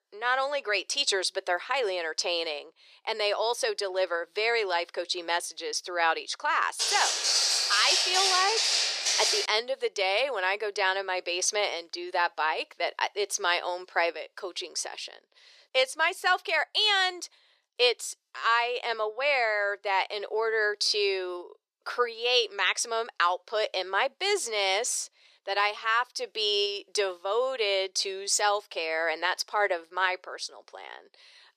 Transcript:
not only great teachers, but they're highly entertaining. And they also deliver very life coaching messages throughout each class. So I feel like at the end of the day, when I go down in my basement and do that bike, that it's my own private coaching session, it's my self care, and it's I am aware that, in order to create maximum output in my business, that I have to be devoted to self care, and that's part of my personal plan,